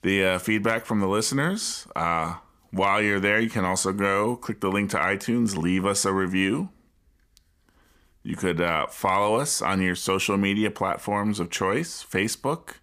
the uh, feedback from the listeners uh, while you're there you can also go click the link to itunes leave us a review you could uh, follow us on your social media platforms of choice: Facebook,